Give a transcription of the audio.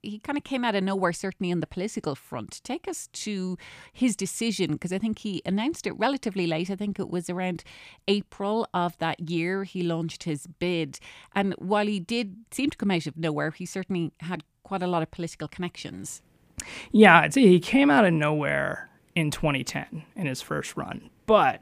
he kind of came out of nowhere, certainly on the political front. Take us to his decision because I think he announced it relatively late. I think it was around April of that year he launched his bid. And while he did seem to come out of nowhere, he certainly had quite a lot of political connections. Yeah, a, he came out of nowhere in 2010 in his first run but